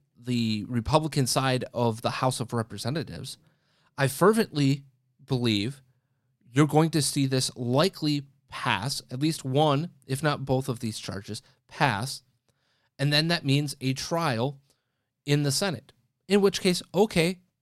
the Republican side of the House of Representatives, I fervently believe you're going to see this likely pass, at least one, if not both of these charges, pass. and then that means a trial in the Senate. In which case, okay,